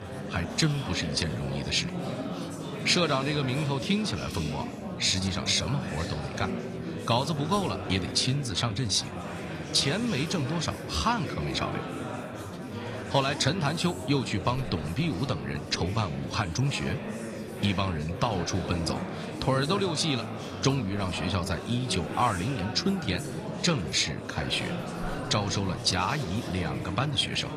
，还真不是一件容易的事。社长这个名头听起来风光，实际上什么活都得干，稿子不够了也得亲自上阵写，钱没挣多少，汗可没少流。后来陈潭秋又去帮董必武等人筹办武汉中学，一帮人到处奔走，腿儿都溜细了，终于让学校在1920年春天正式开学。招收了甲、乙两个班的学生